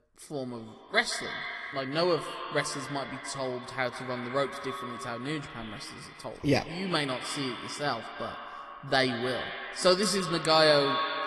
form of wrestling like no wrestlers might be told how to run the ropes differently to how new japan wrestlers are told yeah. you may not see it yourself but they will so this is nagayo